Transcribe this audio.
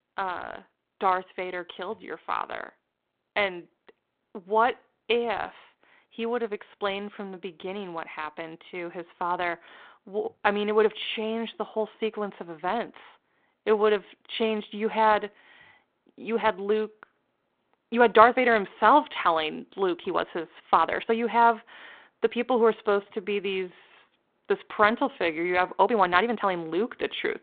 uh Darth Vader killed your father. And what if he would have explained from the beginning what happened to his father? I mean, it would have changed the whole sequence of events. It would have changed you had you had Luke. You had Darth Vader himself telling Luke he was his father. So you have the people who are supposed to be these this parental figure. You have Obi Wan not even telling Luke the truth,